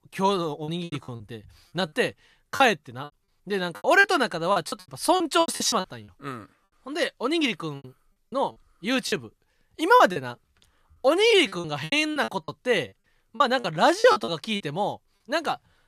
今日のおにぎりくんってなって、帰ってな。で、なんか俺と中田はちょっとやっぱ尊重してしまったんよ、うん。ほんで、おにぎりくんの YouTube。今までな、おにぎりくんが変なことって、ま、あなんかラジオとか聞いても、なんか